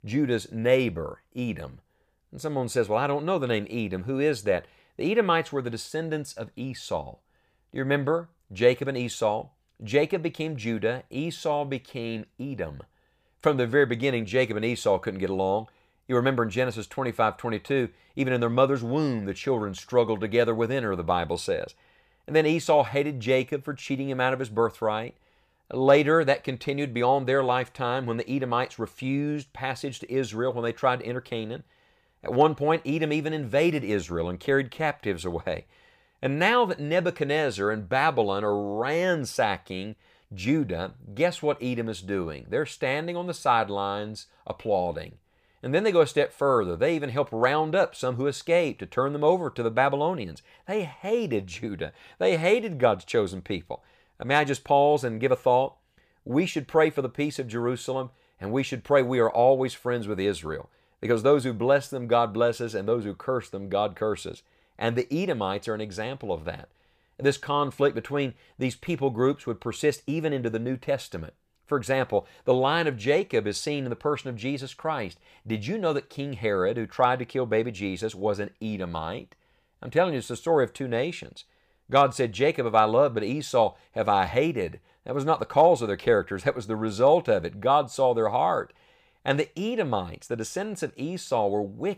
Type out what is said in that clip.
Judah's neighbor, Edom. And someone says, well, I don't know the name Edom. Who is that? The Edomites were the descendants of Esau. You remember, Jacob and Esau? Jacob became Judah. Esau became Edom. From the very beginning, Jacob and Esau couldn't get along. You remember in Genesis 25:22, even in their mother's womb, the children struggled together within her, the Bible says. And then Esau hated Jacob for cheating him out of his birthright. Later, that continued beyond their lifetime when the Edomites refused passage to Israel when they tried to enter Canaan. At one point, Edom even invaded Israel and carried captives away. And now that Nebuchadnezzar and Babylon are ransacking Judah, guess what Edom is doing? They're standing on the sidelines applauding. And then they go a step further. They even help round up some who escaped to turn them over to the Babylonians. They hated Judah, they hated God's chosen people may i just pause and give a thought we should pray for the peace of jerusalem and we should pray we are always friends with israel because those who bless them god blesses and those who curse them god curses and the edomites are an example of that. this conflict between these people groups would persist even into the new testament for example the line of jacob is seen in the person of jesus christ did you know that king herod who tried to kill baby jesus was an edomite i'm telling you it's the story of two nations. God said, Jacob have I loved, but Esau have I hated. That was not the cause of their characters. That was the result of it. God saw their heart. And the Edomites, the descendants of Esau, were